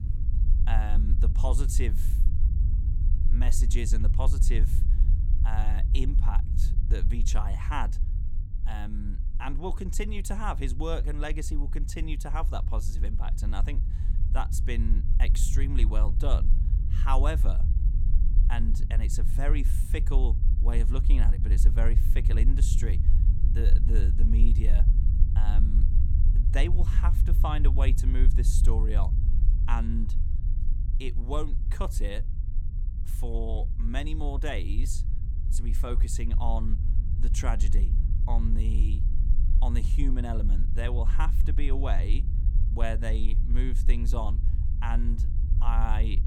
the positive messages and the positive uh, impact that Vichai had um, and will continue to have. His work and legacy will continue to have that positive impact, and I think that's been extremely well done. However, and, and it's a very fickle way of looking at it, but it's a very fickle industry. The the, the media, um, they will have to find a way to move this story on, and it won't cut it for many more days to be focusing on the tragedy, on the on the human element. There will have to be a way where they move things on, and I